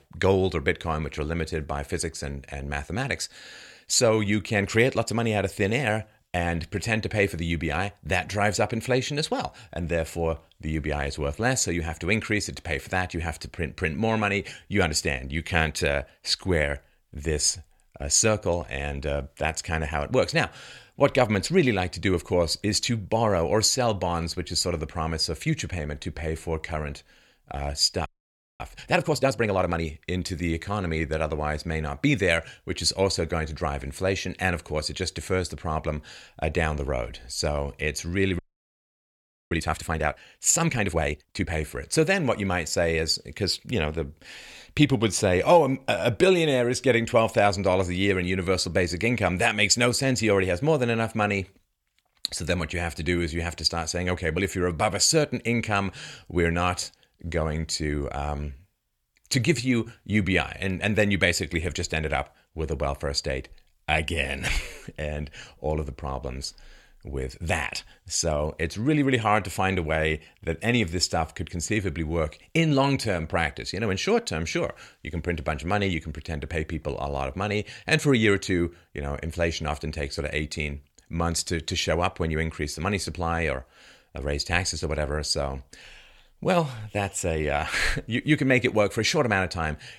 gold or Bitcoin, which are limited by physics and and mathematics. So you can create lots of money out of thin air and pretend to pay for the UBI. That drives up inflation as well, and therefore the UBI is worth less. So you have to increase it to pay for that. You have to print print more money. You understand. You can't uh, square this uh, circle, and uh, that's kind of how it works. Now. What governments really like to do, of course, is to borrow or sell bonds, which is sort of the promise of future payment to pay for current uh, stuff. That, of course, does bring a lot of money into the economy that otherwise may not be there, which is also going to drive inflation. And, of course, it just defers the problem uh, down the road. So it's really, really tough to find out some kind of way. To pay for it. So then, what you might say is, because you know, the people would say, "Oh, a billionaire is getting twelve thousand dollars a year in universal basic income. That makes no sense. He already has more than enough money." So then, what you have to do is, you have to start saying, "Okay, well, if you're above a certain income, we're not going to um, to give you UBI," and and then you basically have just ended up with a welfare state again, and all of the problems. With that, so it's really, really hard to find a way that any of this stuff could conceivably work in long-term practice. You know, in short term, sure, you can print a bunch of money, you can pretend to pay people a lot of money, and for a year or two, you know, inflation often takes sort of eighteen months to to show up when you increase the money supply or uh, raise taxes or whatever. So, well, that's a uh, you, you can make it work for a short amount of time.